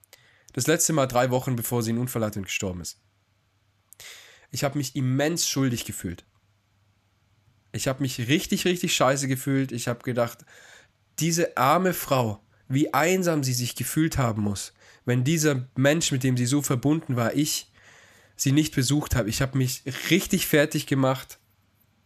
Das letzte Mal drei Wochen, bevor sie in Unverleitung gestorben ist. Ich habe mich immens schuldig gefühlt. Ich habe mich richtig, richtig scheiße gefühlt. Ich habe gedacht, diese arme Frau, wie einsam sie sich gefühlt haben muss, wenn dieser Mensch, mit dem sie so verbunden war, ich sie nicht besucht habe. Ich habe mich richtig fertig gemacht